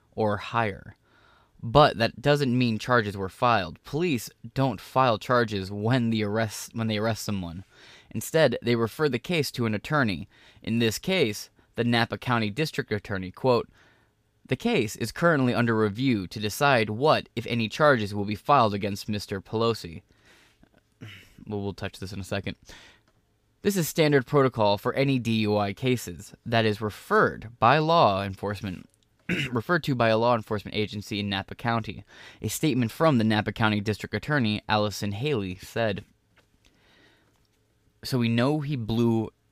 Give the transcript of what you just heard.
or higher, but that doesn't mean charges were filed. Police don't file charges when, the arrests, when they arrest someone; instead, they refer the case to an attorney. In this case." The Napa County District Attorney quote, "The case is currently under review to decide what, if any, charges will be filed against Mr. Pelosi." We'll, we'll touch this in a second. This is standard protocol for any DUI cases that is referred by law enforcement, referred to by a law enforcement agency in Napa County. A statement from the Napa County District Attorney, Allison Haley, said, "So we know he blew.